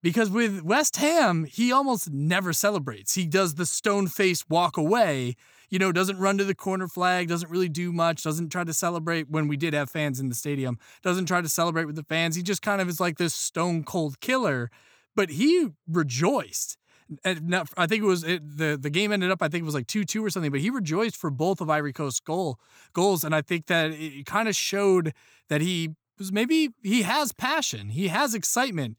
because with West Ham he almost never celebrates. He does the stone face walk away. You know, doesn't run to the corner flag, doesn't really do much, doesn't try to celebrate when we did have fans in the stadium, doesn't try to celebrate with the fans. He just kind of is like this stone cold killer, but he rejoiced. I think it was the game ended up, I think it was like 2 2 or something, but he rejoiced for both of Ivory Coast's goals. And I think that it kind of showed that he was maybe he has passion, he has excitement,